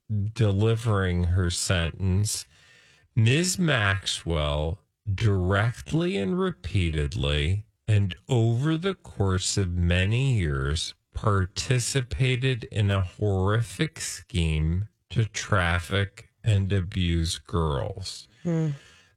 delivering her sentence, ms. maxwell directly and repeatedly and over the course of many years participated in a horrific scheme to traffic and abuse girls. Hmm.